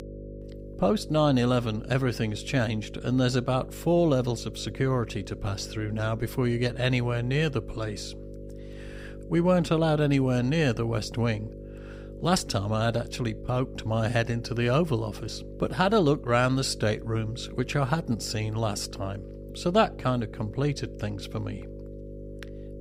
post nine eleven everything's changed, and there's about four levels of security to pass through now before you get anywhere near the place. We weren't allowed anywhere near the West Wing last time I had actually poked my head into the Oval Office, but had a look round the state rooms, which I hadn't seen last time, so that kind of completed things for me.